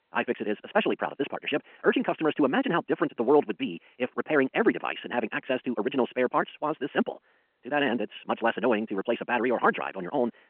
iFixit is especially proud of this partnership, urging customers to imagine how different the world would be if repairing every device and having access to original spare parts was this simple. To that end, it's much less annoying to replace a battery or hard drive on your own